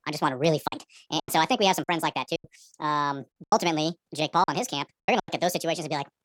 I just want to really fight. And, yeah. and so I think we have some friends like that too. Um, but ultimately, Jake Paul and his camp, they're going to look at those situations and be like,